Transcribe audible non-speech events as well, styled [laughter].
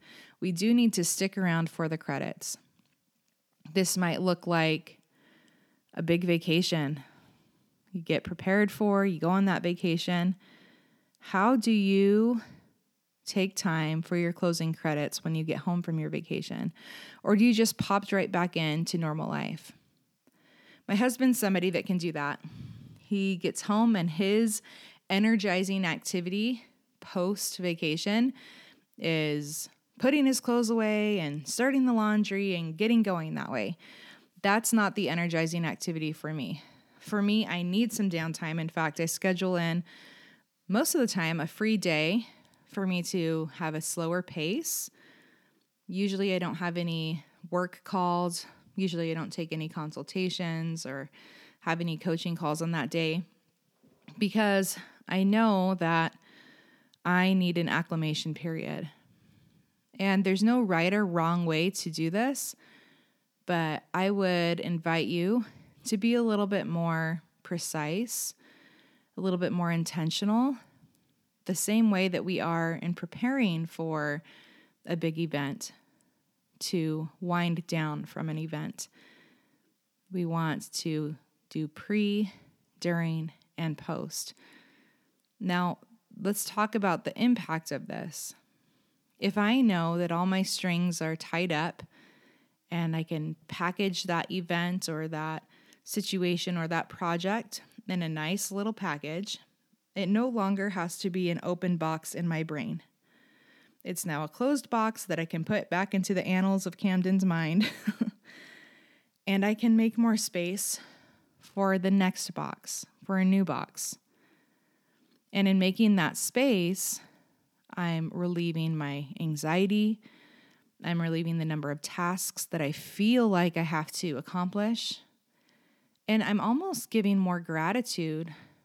We do need to stick around for the credits. This might look like a big vacation. You get prepared for, you go on that vacation. How do you take time for your closing credits when you get home from your vacation? Or do you just pop right back into normal life? My husband's somebody that can do that he gets home and his energizing activity post vacation is putting his clothes away and starting the laundry and getting going that way that's not the energizing activity for me for me i need some downtime in fact i schedule in most of the time a free day for me to have a slower pace usually i don't have any work calls usually i don't take any consultations or have any coaching calls on that day because I know that I need an acclimation period. And there's no right or wrong way to do this, but I would invite you to be a little bit more precise, a little bit more intentional, the same way that we are in preparing for a big event to wind down from an event. We want to. Do pre, during, and post. Now, let's talk about the impact of this. If I know that all my strings are tied up and I can package that event or that situation or that project in a nice little package, it no longer has to be an open box in my brain. It's now a closed box that I can put back into the annals of Camden's mind [laughs] and I can make more space. For the next box, for a new box. And in making that space, I'm relieving my anxiety. I'm relieving the number of tasks that I feel like I have to accomplish. And I'm almost giving more gratitude